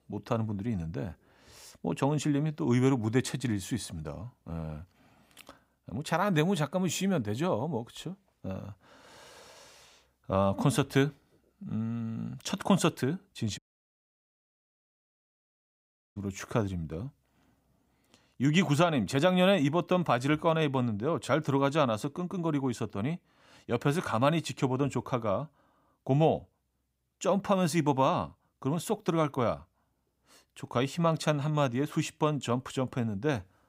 하는 분들이 있는데, 뭐 정은실 님이 또 의외로 무대 체질일 수 있습니다. 네. 뭐잘안되면 잠깐 만 쉬면 되죠. 뭐 그쵸. 그렇죠? 네. 아, 콘서트. 음, 첫 콘서트. 진심으로 축하드립니다. 유기 구사님. 재작년에 입었던 바지를 꺼내 입었는데요. 잘 들어가지 않아서 끙끙거리고 있었더니, 옆에서 가만히 지켜보던 조카가 고모. 점프하면서 입어봐 그러면 쏙 들어갈 거야 조카의 희망찬 한마디에 수십 번 점프 점프했는데